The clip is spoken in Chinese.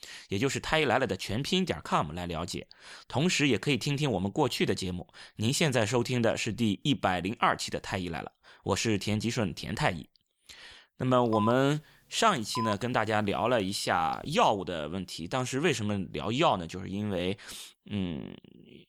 也就是太医来了的全拼点 com 来了解。同时，也可以听听我们过去的节目。您现在收听的是第一百零二期的《太医来了》，我是田吉顺田太医。那么我们上一期呢，跟大家聊了一下药物的问题。当时为什么聊药呢？就是因为，嗯，